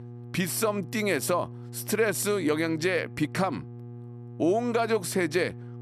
비썸띵에서 스트레스 영양제 비캄, 온가족 세제